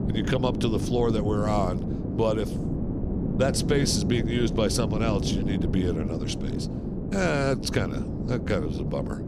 and you come up to the floor that we're on. But if that space is being used by someone else, you need to be in another space. Eh, that's kind of that kind of a bummer.